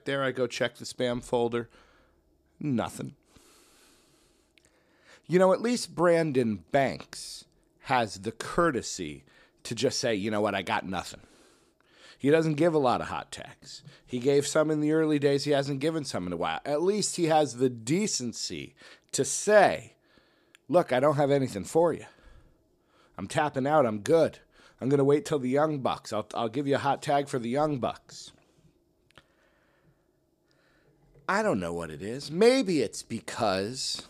there. I go check the spam folder. Nothing. You know, at least Brandon Banks has the courtesy to just say, you know what, I got nothing. He doesn't give a lot of hot tags. He gave some in the early days. He hasn't given some in a while. At least he has the decency to say, Look, I don't have anything for you. I'm tapping out. I'm good. I'm going to wait till the Young Bucks. I'll, I'll give you a hot tag for the Young Bucks. I don't know what it is. Maybe it's because